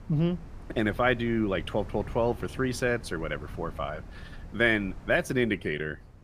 mm-hmm. and if i do like 12 12 12 for three sets or whatever four or five then that's an indicator